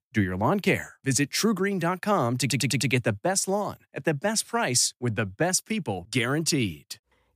do your lawn care. Visit truegreen.com to get the best lawn at the best price with the best people guaranteed.